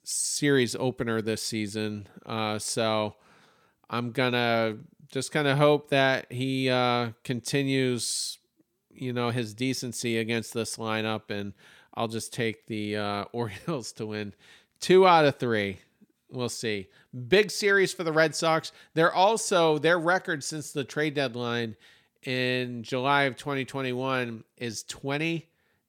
series opener this season, uh, so I'm gonna just kind of hope that he uh, continues you know his decency against this lineup, and I'll just take the uh, Orioles to win two out of three. We'll see. Big series for the Red Sox. They're also their record since the trade deadline. In July of 2021 is 20